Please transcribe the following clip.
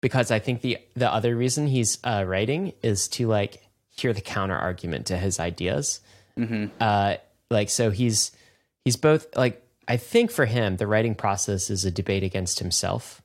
because I think the the other reason he's uh, writing is to like hear the counter argument to his ideas. Mm-hmm. uh like so he's he's both like, I think for him, the writing process is a debate against himself,